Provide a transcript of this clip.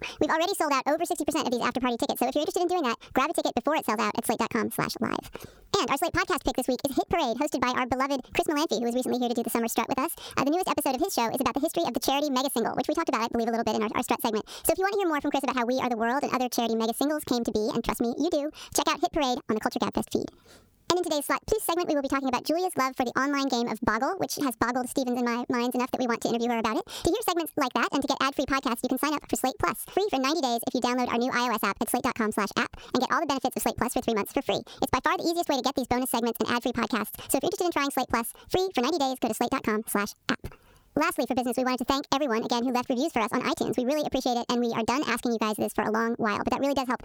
We've already sold out over 60% of these after party tickets. So, if you're interested in doing that, grab a ticket before it sells out at slate.com live. And our slate podcast pick this week is Hit Parade, hosted by our beloved Chris Melanfi, who was recently here to do the summer strut with us. Uh, the newest episode of his show is about the history of the charity mega single, which we talked about, I believe, a little bit in our, our strut segment. So if you want to hear more from Chris about how we are the world and other charity mega singles came to be, and trust me, you do, check out Hit Parade on the Culture Gab Fest feed and in today's slot plus segment we will be talking about julia's love for the online game of boggle which has boggled stevens and my minds enough that we want to interview her about it to hear segments like that and to get ad-free podcasts you can sign up for slate plus free for 90 days if you download our new ios app at slate.com app and get all the benefits of slate plus for three months for free it's by far the easiest way to get these bonus segments and ad-free podcasts so if you're interested in trying slate plus free for 90 days go to slate.com app lastly for business we wanted to thank everyone again who left reviews for us on itunes we really appreciate it and we are done asking you guys this for a long while but that really does help